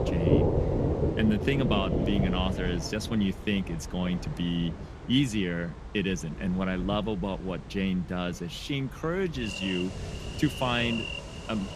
Jane. And the thing about being an author is just when you think it's going to be easier, it isn't. And what I love about what Jane does is she encourages you to find um,